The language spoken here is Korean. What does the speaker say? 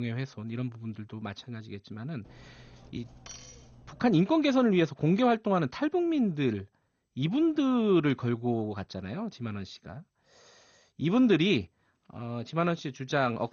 훼손 이런 부분들도 마찬가지겠지만은 이 북한 인권 개선을 위해서 공개 활동하는 탈북민들 이분들을 걸고 갔잖아요, 지만원 씨가. 이분들이 어, 지만원 씨 주장,